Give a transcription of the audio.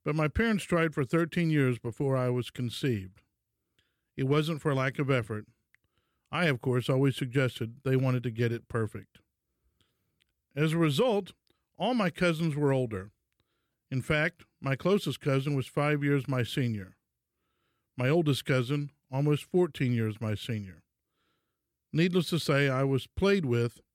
but my parents tried for 13 years before I was conceived. It wasn't for lack of effort. I, of course, always suggested they wanted to get it perfect. As a result, all my cousins were older. In fact, my closest cousin was five years my senior. My oldest cousin, almost 14 years my senior. Needless to say, I was played with,